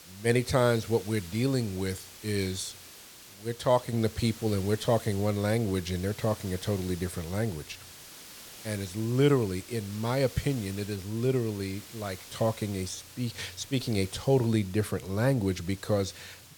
Many times what we're dealing with is we're talking to people and we're talking one language and they're talking a totally different language and it's literally in my opinion, it is literally like talking a speak speaking a totally different language because